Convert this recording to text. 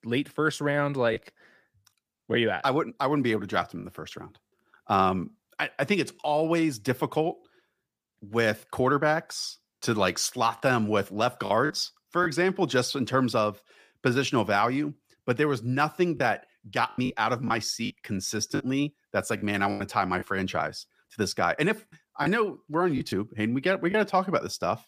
late first round. Like where are you at? I wouldn't. I wouldn't be able to draft him in the first round. Um, I, I think it's always difficult with quarterbacks to like slot them with left guards. For example, just in terms of positional value, but there was nothing that got me out of my seat consistently that's like, man, I want to tie my franchise to this guy. And if I know we're on YouTube and we got, we got to talk about this stuff,